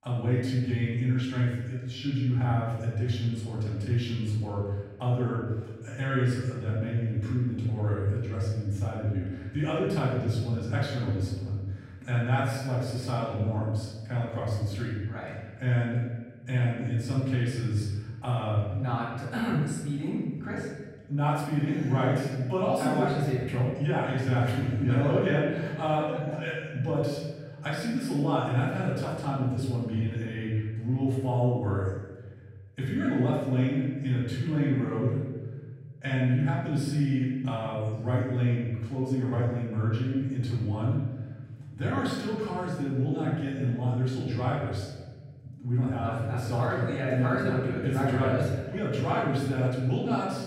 a way to gain inner strength should you have addictions or temptations or other areas that may need improvement or addressing inside of you the other type of discipline is external discipline and that's like societal norms kind of like crossing the street right and and in some cases, uh, not speeding, Chris. Not speeding, right? But also, the, Washington State Patrol. Yeah, exactly. Yeah, hello again. uh, but I see this a lot, and I've had a tough time with this one being a rule follower. If you're in the left lane in a two-lane road, and you happen to see uh, right lane closing or right lane merging into one, there are still cars that will not get in line. There are still drivers we don't have uh, a cars, dri- yeah the yeah. cars don't do it the it's driver, driver does we have drivers that will not